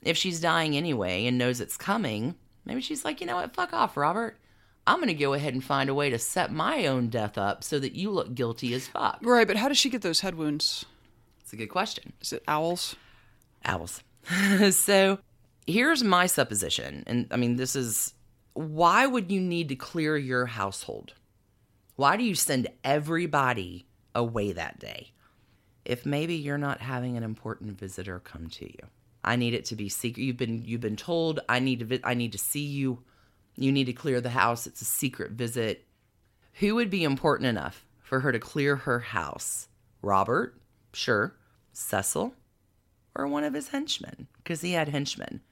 if she's dying anyway and knows it's coming, maybe she's like, you know what? Fuck off, Robert. I'm going to go ahead and find a way to set my own death up so that you look guilty as fuck. Right, but how does she get those head wounds? It's a good question. Is it owls? Owls. so here's my supposition. And I mean, this is why would you need to clear your household? Why do you send everybody away that day? If maybe you're not having an important visitor come to you, I need it to be secret. You've been, you've been told I need to, vi- I need to see you. You need to clear the house. It's a secret visit. Who would be important enough for her to clear her house? Robert? Sure. Cecil? Or one of his henchmen, because he had henchmen.